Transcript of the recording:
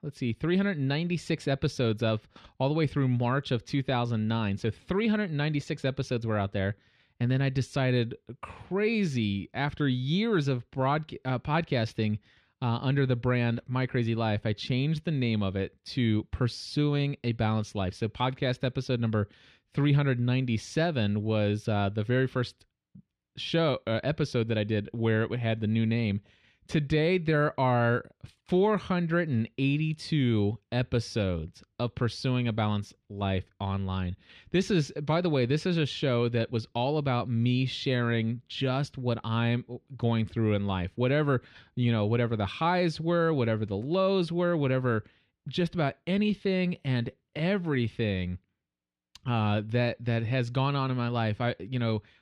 let's see, 396 episodes of all the way through March of 2009. So 396 episodes were out there, and then I decided crazy after years of broad, uh, podcasting uh, under the brand my crazy life i changed the name of it to pursuing a balanced life so podcast episode number 397 was uh, the very first show uh, episode that i did where it had the new name today there are 482 episodes of pursuing a balanced life online this is by the way this is a show that was all about me sharing just what i'm going through in life whatever you know whatever the highs were whatever the lows were whatever just about anything and everything uh, that that has gone on in my life i you know